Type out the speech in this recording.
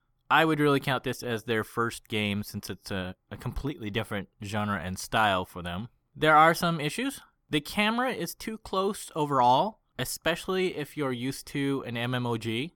I would really count this as their first game since it's a, a completely different genre and style for them. There are some issues. The camera is too close overall, especially if you're used to an MMOG.